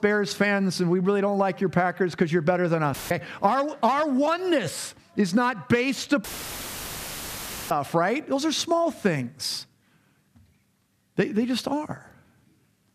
bears fans and we really don't like your packers because you're better than us okay our, our oneness is not based upon stuff right those are small things they, they just are